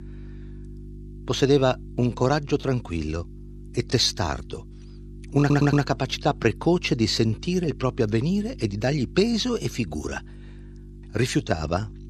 Possedeva un coraggio tranquillo e testardo, una capacità precoce di sentire il proprio avvenire e di dargli peso e figura. Rifiutava,